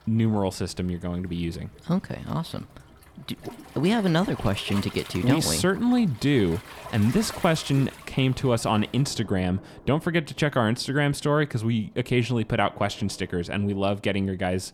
numeral system you're going to be using. Okay, awesome. Do, we have another question to get to, don't we? We certainly do. And this question came to us on Instagram. Don't forget to check our Instagram story cuz we occasionally put out question stickers and we love getting your guys